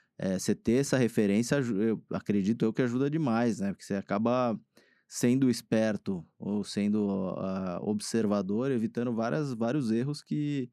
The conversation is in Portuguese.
Você é, ter essa referência, eu, eu acredito eu que ajuda demais, né? Porque você acaba. Sendo esperto ou sendo uh, observador, evitando várias, vários erros que